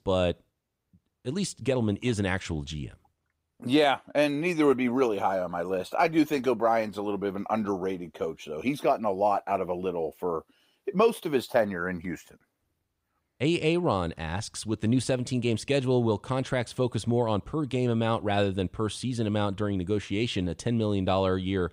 but at least Gettleman is an actual GM. Yeah, and neither would be really high on my list. I do think O'Brien's a little bit of an underrated coach, though. He's gotten a lot out of a little for most of his tenure in Houston. Aaron asks, with the new 17 game schedule, will contracts focus more on per game amount rather than per season amount during negotiation? A $10 million a year